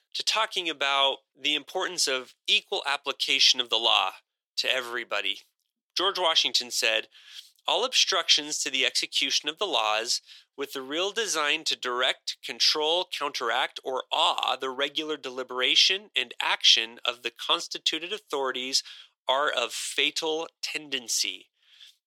to talking about the importance of equal application of the law to everybody. George Washington said, All obstructions to the execution of the laws with the real design to direct control counteract or awe the regular deliberation and action of the constituted authorities are of fatal tendency